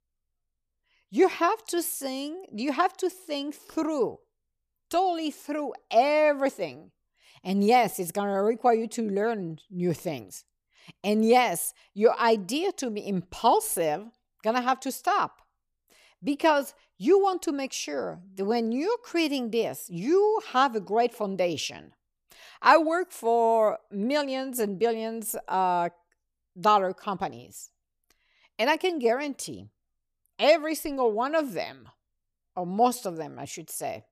You have to think. You have to think through. Through everything. And yes, it's going to require you to learn new things. And yes, your idea to be impulsive is going to have to stop because you want to make sure that when you're creating this, you have a great foundation. I work for millions and billions of uh, dollar companies, and I can guarantee every single one of them. Or most of them, I should say,